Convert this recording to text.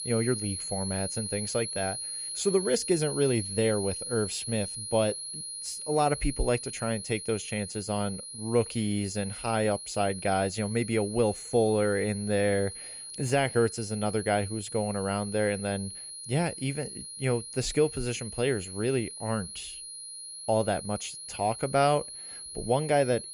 you know your league formats and things like that. So the risk isn't really there with Irv Smith, but a lot of people like to try and take those chances on rookies and high upside guys, you know, maybe a Will Fuller in there Zach Ertz is another guy who's going around there. And then, yeah, even, you know, the skill position players really aren't all that much to talk about. But one guy that